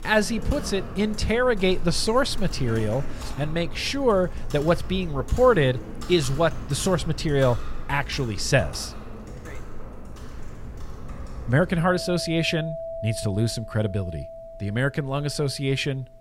as he puts it, interrogate the source material and make sure that what's being reported is what the source material actually says. Right. American Heart Association needs to lose some credibility. The American Lung Association